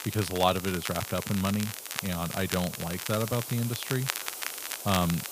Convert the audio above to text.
because a lot of it is wrapped up in money and i don't like that about the industry um